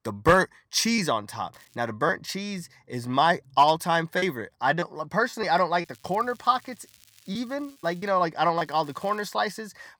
the burnt cheese on top now the burnt cheese is my all-time favorite i don't personally i don't like the corner pockets even like you know like i don't like all the corner slices